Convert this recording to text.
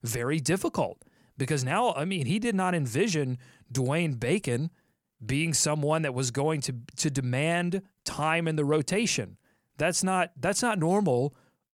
very difficult because now, I mean, he did not envision Dwayne Bacon being someone that was going to to demand time in the rotation. That's not that's not normal.